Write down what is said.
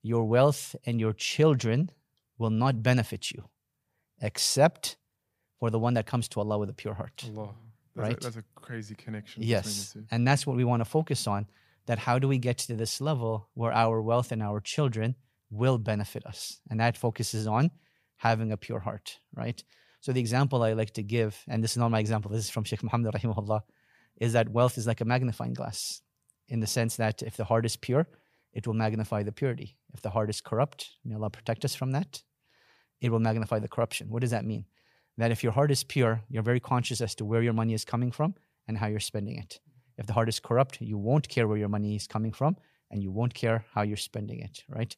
your wealth and your children will not benefit you except for the one that comes to allah with a pure heart allah. That's right a, that's a crazy connection yes the two. and that's what we want to focus on that how do we get to this level where our wealth and our children will benefit us and that focuses on having a pure heart right so the example i like to give and this is not my example this is from sheikh muhammad rahimahullah is that wealth is like a magnifying glass in the sense that if the heart is pure it will magnify the purity if the heart is corrupt, may Allah protect us from that, it will magnify the corruption. What does that mean? That if your heart is pure, you're very conscious as to where your money is coming from and how you're spending it. If the heart is corrupt, you won't care where your money is coming from and you won't care how you're spending it, right?